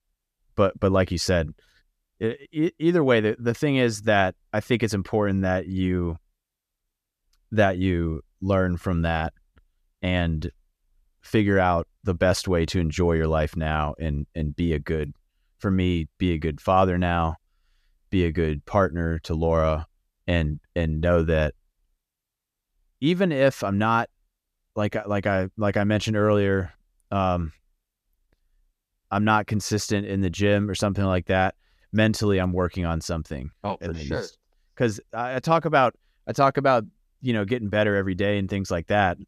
but but like you said it, it, either way the, the thing is that i think it's important that you that you learn from that and figure out the best way to enjoy your life now and and be a good for me be a good father now be a good partner to laura and, and know that even if i'm not like i like i like i mentioned earlier um, i'm not consistent in the gym or something like that mentally i'm working on something because oh, I, mean, sure. I talk about i talk about you know getting better every day and things like that